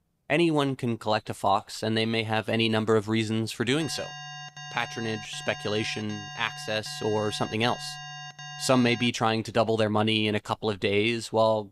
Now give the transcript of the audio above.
Anyone can collect a fox, and they may have any number of reasons for doing so patronage, speculation, access, or something else. Some may be trying to double their money in a couple of days, while